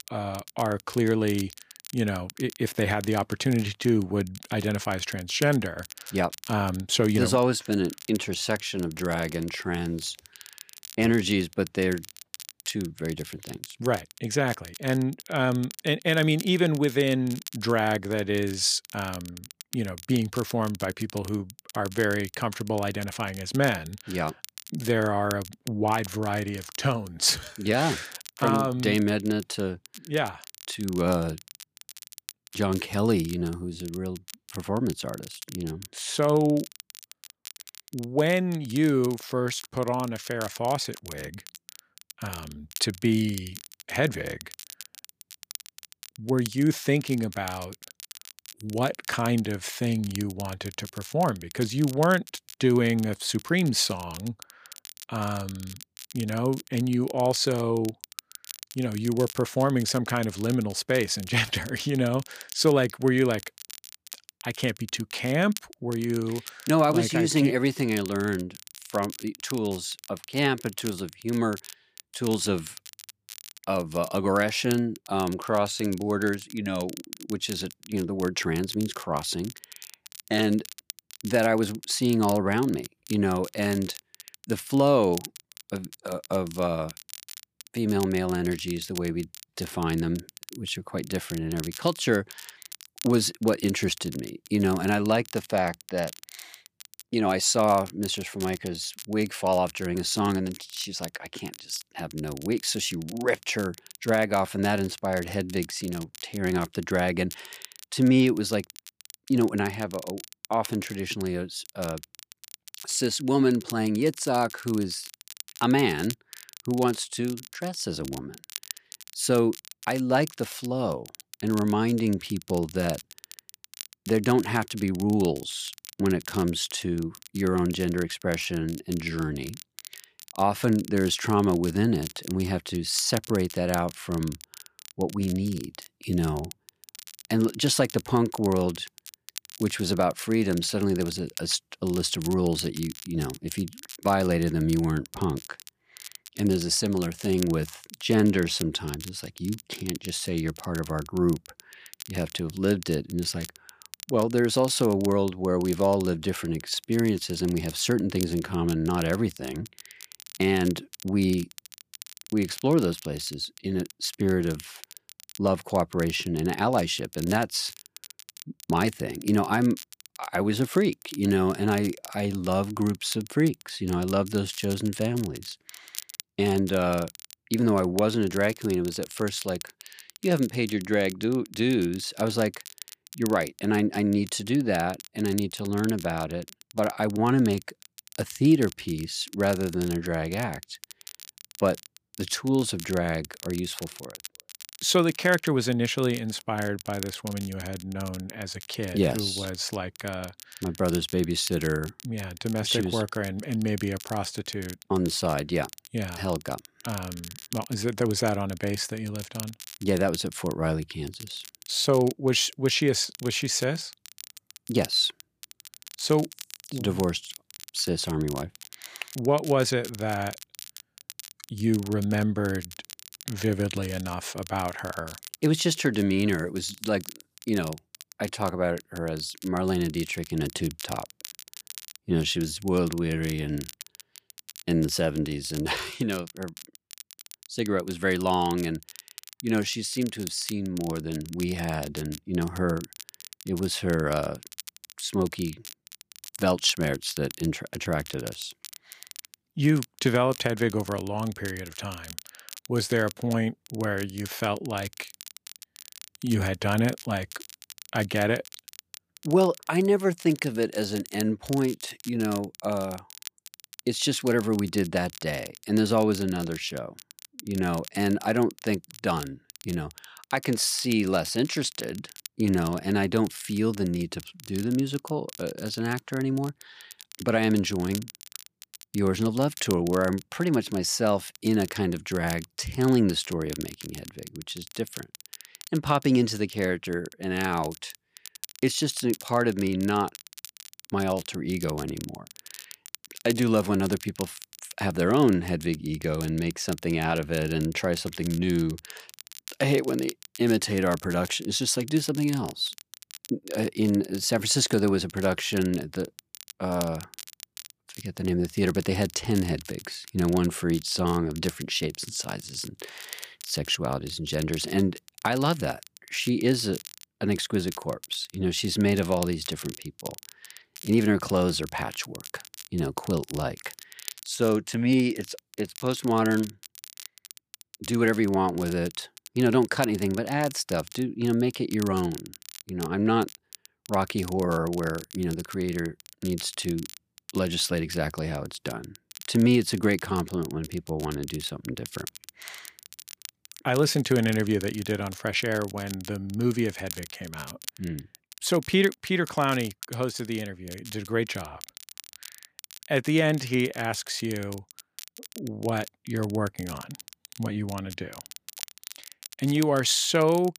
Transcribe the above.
are clearly, you know, if they had the opportunity to, would identify as transgender. Yeah. Um, so you there's know, always been an intersection of drag and trans energies, but they're two very different things. Right. Exactly. And um, and and I mean, even within drag, that is, um, you know, being performed by people who. Are very comfortable identifying as men. Yeah, there are a wide variety of tones. yeah, from um, Dame Edna to yeah to, uh, John Kelly. You know who's a real performance artist. You know, so when you first put on a Farrah Fawcett wig um, to be Hedwig, were you thinking about? what kind of thing you wanted to perform because you weren't doing a Supreme song, um, you know, and you also, you know, you were performing some kind of liminal space and gender, you know? So like, were you like, I can't be too camp? Were you No, I was like, using I everything I learned from the tools of camp and tools of humor, tools of of uh, aggression, um, crossing borders—you know—which is, a, you know, the word "trans" means crossing—and that I was seeing all around me, you know, and the flow of of uh, female male energies, the way we define them, which are quite different in every culture, was what interested me, you know, and I liked the fact that you know i saw mrs. formica's wig fall off during a song and then she's like i can't just have no wig so she ripped her drag off and that inspired hedvig's you know tearing off the drag and to me it was like you know and i have a, a, often traditionally a, a cis woman playing Yitzhak who is a man who wants to dress as a woman so i like the flow and reminding people that there don't have to be rules when it comes to your own gender expression and journey often there's trauma within it and we have to separate that out from what we need you know and just like the punk world which was about freedom suddenly there was a, a list of rules that you you know if you violated them you weren't punk and there's a similar thing with gender sometimes it's like you can't just say you're part of our group you have to have lived it and it's like well, there's also a world where we've all lived different experiences, and we have certain things in common—not everything—and we we explore those places in a spirit of love, cooperation, and allyship. And that's my thing, you know. I'm—I was a freak, you know, and I—I I love groups of freaks, you know. I love those chosen families, and uh, even though I wasn't a drag queen, it was at first like, you haven't paid your drag dues. I was like. You're right. And I I need to do that and I need to learn about it. But I want to make a theater piece rather than a drag act. But the tools of drag are useful for it. So the character was initially inspired by this woman you had known as a kid yes. who was like uh my brother's babysitter. Yeah, domestic worker and, and maybe a prostitute. On the side, yeah. Yeah. Helga. Um well, is it, was that on a base that you lived on? Yeah, that was at Fort Riley, Kansas so what was she, was, she was she cis yes so divorced cis army wife what was it that you remembered vividly enough about her it was just her demeanor it was like you know i talk about her as marlena dietrich in a tube top you know she was world weary and in the 70s and you know her cigarette was very long and you know, she seemed to have seen more than we had. And, you know, her it was her uh, smoky Weltschmerz that int- attracted us. You developed Hedwig over a long period of time. Was there a point where you felt like you had done it? Like, I get it? Well, I never think of it as an endpoint. You know, uh, it's just whatever we did that day. And there's always another show you know and i don't think done you know i can see less interested you know and i don't feel the need to do the musical as an actor anymore but i am enjoying the original love tour where i'm pretty much myself in a kind of drag telling the story of making hedwig which is different and popping into the character and out it's just a part of me not my alter ego anymore i do love when other people have their own Hedvig ego and make something out of it and try something new. I hate when they imitate our production. It's just like do something else. In San Francisco, there was a production. At the uh, I forget the name of the theater, but they had ten Hedvigs. You know, one for each song of different shapes and sizes and sexualities and genders. And I love that she is a, an exquisite corpse. You know, she's made of all these different people, and even her clothes are patchwork. You know, quilt like so to me it's, it's postmodern do whatever you want with it you know don't cut anything but add stuff do you know make it your own you know i'm not rocky horror where you know the creator needs to legislate exactly how it's done to me it's a great compliment when people want to do something different i listened to an interview that you did on fresh air when the movie of hedwig came out mm. so peter, peter clowney hosted the interview he did a great job at the end, he asks you what you're working on, what you want to do. And you are so